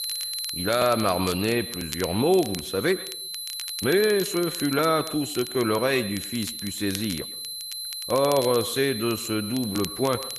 Il a marmené plusieurs mots, vous le savez. Mais ce fut là tout ce que l'oreille du fils put saisir. Or, c'est de ce double point